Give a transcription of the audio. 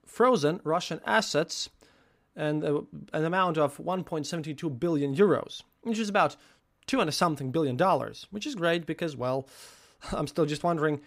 frozen Russian assets and a, an amount of one point seventy two billion euros, which is about two and something billion dollars, which is great because, well, I'm still just wondering